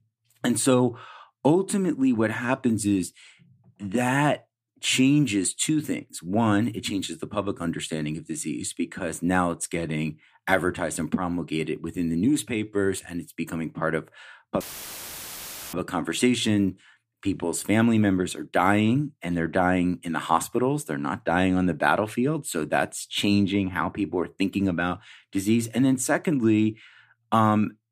And so ultimately, what happens is that changes two things one it changes the public understanding of disease because now it's getting advertised and promulgated within the newspapers and it's becoming part of public conversation people's family members are dying and they're dying in the hospitals they're not dying on the battlefield so that's changing how people are thinking about disease and then secondly um